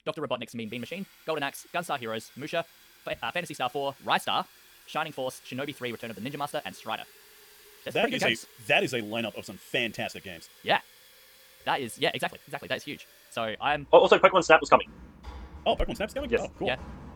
Doctor Robotnik's Mean Bean Machine, Golden Axe, Gunstar Heroes, Musha, Fa- uh, Fantasy Star Four, Ristar, Star. Shining Force, Shinobi 3, Return of the Ninja Master, and Strider. That's that, pretty good is games. A, that is a lineup of some fantastic games. Yeah. That is yeah, exactly. Exactly. That is huge. So I'm oh, also, Pokemon Snap was coming. Oh, Pokemon Snap's coming? Yes. Oh, cool. Yeah.